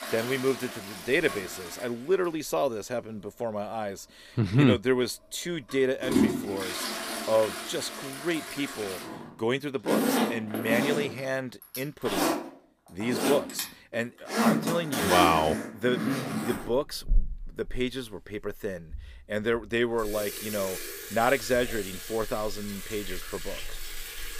Then we moved it to the databases. I literally saw this happen before my eyes. Mm-hmm. You know, there was two data entry floors of just great people going through the books and manually hand inputting these books and i'm telling you wow the the books the pages were paper thin and they're they were like you know not exaggerating 4000 pages per book